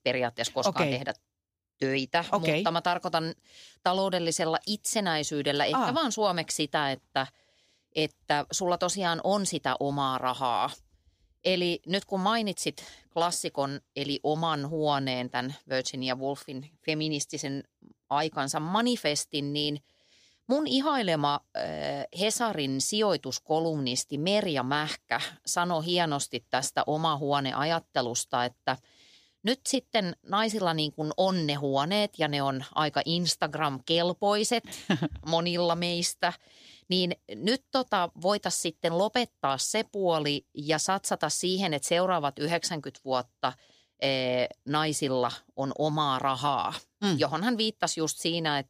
periaatteessa koskaan okay. tehdä töitä. Okay. Mutta mä tarkoitan taloudellisella itsenäisyydellä, ehkä Aa. vaan suomeksi sitä, että... Että sulla tosiaan on sitä omaa rahaa. Eli nyt kun mainitsit klassikon eli oman huoneen tämän Virginia Woolfin feministisen aikansa manifestin, niin mun ihailema äh, Hesarin sijoituskolumnisti Merja Mähkä sanoi hienosti tästä oma huoneajattelusta, että nyt sitten naisilla niin kuin on ne huoneet ja ne on aika Instagram-kelpoiset monilla meistä. Niin nyt tota voitaisiin sitten lopettaa se puoli ja satsata siihen, että seuraavat 90 vuotta ee, naisilla on omaa rahaa, mm. johon hän viittasi just siinä, et,